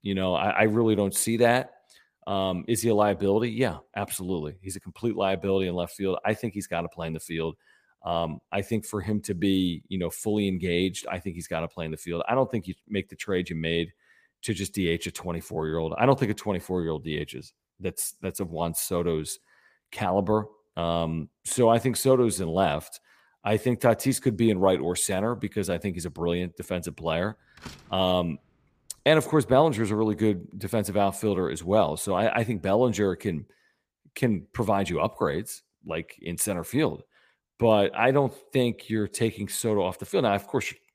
you know i, I really don't see that um, is he a liability yeah absolutely he's a complete liability in left field i think he's got to play in the field um, i think for him to be you know fully engaged i think he's got to play in the field i don't think you make the trade you made to just dh a 24-year-old i don't think a 24-year-old dh is that's that's of juan soto's caliber um, so i think soto's in left i think tatis could be in right or center because i think he's a brilliant defensive player um, And of course, Bellinger is a really good defensive outfielder as well. So I, I think Bellinger can can provide you upgrades like in center field. But I don't think you're taking Soto off the field. Now, of course,